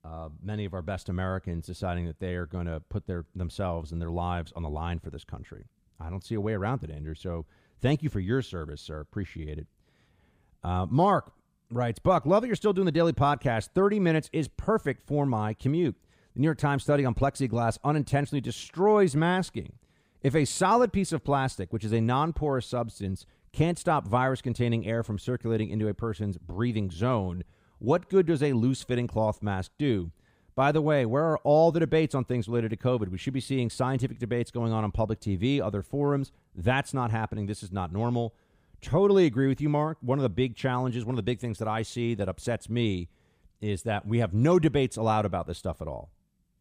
uh, many of our best Americans deciding that they are going to put their themselves and their lives on the line for this country. I don't see a way around that, Andrew. So thank you for your service, sir. Appreciate it. Uh, Mark, Right, Buck. Love that you're still doing the daily podcast. 30 minutes is perfect for my commute. The New York Times study on plexiglass unintentionally destroys masking. If a solid piece of plastic, which is a non-porous substance, can't stop virus-containing air from circulating into a person's breathing zone, what good does a loose-fitting cloth mask do? By the way, where are all the debates on things related to COVID? We should be seeing scientific debates going on on public TV, other forums. That's not happening. This is not normal. Totally agree with you, Mark. One of the big challenges, one of the big things that I see that upsets me, is that we have no debates allowed about this stuff at all,